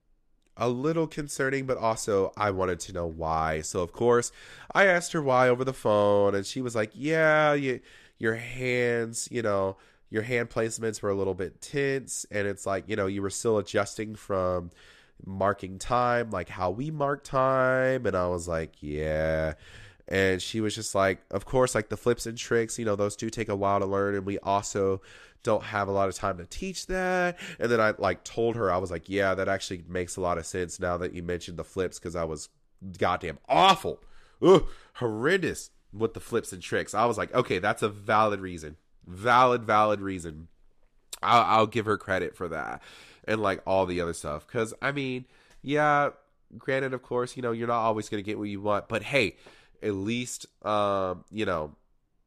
A little concerning, but also I wanted to know why. So, of course, I asked her why over the phone, and she was like, Yeah, you, your hands, you know, your hand placements were a little bit tense. And it's like, you know, you were still adjusting from marking time like how we mark time. And I was like, Yeah. And she was just like, of course, like the flips and tricks, you know, those do take a while to learn, and we also don't have a lot of time to teach that. And then I like told her, I was like, yeah, that actually makes a lot of sense now that you mentioned the flips, because I was goddamn awful, Ooh, horrendous with the flips and tricks. I was like, okay, that's a valid reason, valid, valid reason. I'll, I'll give her credit for that and like all the other stuff, because I mean, yeah, granted, of course, you know, you're not always gonna get what you want, but hey. At least, um, you know,